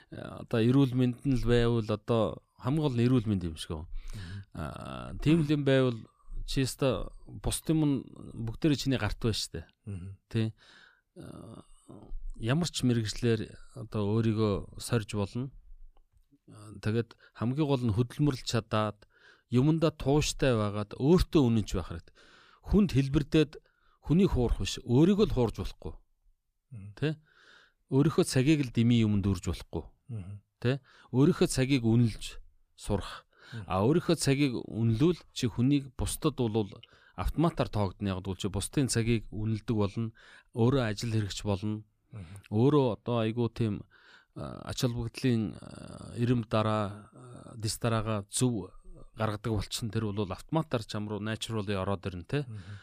Одоо эрүүл мөндэн л байвал одоо хамгийн гол нэрүүл мэнд юм шүү. Аа тийм л юм байвал чиста бус юм бүгдэрэг чиний гарт байна шүү. Тэ. Ямар ч мэрэгчлэр одоо өөрийгөө сорж болно. Тэгэад хамгийн гол нь хөдөлмөрлөж чадаад юм өндө тууштай байгаад өөртөө үнэнч байх хэрэгтэй. Хүнд хэлбэрдээд хүнийг хуурх биш өөрийгөө л хуурж болохгүй. Тэ. Өөрийнхөө цагийг л дэмий юм дүүрж болохгүй. Тэ. Өөрийнхөө цагийг үнэлж сурх а өөрөө цагийг үнэлвэл чи хүний бусдад бол автоматар тоогдно ягдвал чи бусдын цагийг үнэлдэг болно өөрөө ажил хэрэгч болно өөрөө одоо айгуу тийм ачаалбадлын ирэм дара дистрага цуу гаргадаг бол чин тэр бол автоматар чам руу найчруули ороод ирнэ те